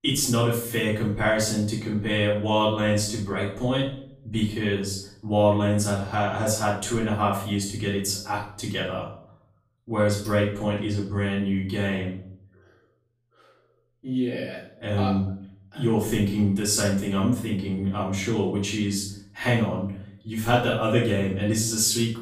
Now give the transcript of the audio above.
it's not a fair comparison to compare Wildlands to Breakpoint because Wildlands has had two and a half years to get its act together, whereas Breakpoint is a brand new game. Yeah, um, I- you're thinking the same thing I'm thinking, I'm sure, which is hang on. You've had that other game, and this is a